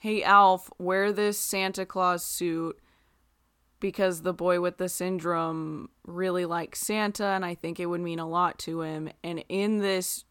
hey Alf, wear this Santa Claus suit because the boy with the syndrome really likes Santa and I think it would mean a lot to him. And in this